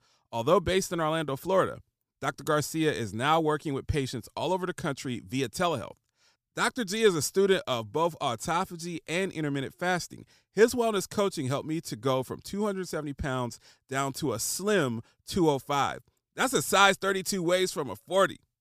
Although based in Orlando, Florida, Dr. Garcia is now working with patients all over the country via telehealth. Dr. G is a student of both autophagy and intermittent fasting. His wellness coaching helped me to go from 270 pounds down to a slim 205. That's a size 32 waist from a 40.